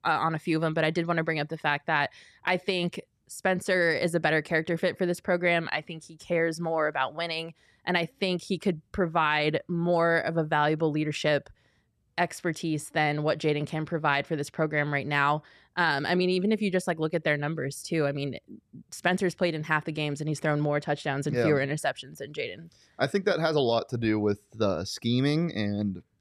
uh, on a few of them, but I did want to bring up the fact that I think Spencer is a better character fit for this program. I think he cares more about winning and I think he could provide more of a valuable leadership expertise than what Jaden can provide for this program right now. Um, I mean, even if you just like look at their numbers too. I mean, Spencer's played in half the games and he's thrown more touchdowns and yeah. fewer interceptions than Jaden. I think that has a lot to do with the scheming and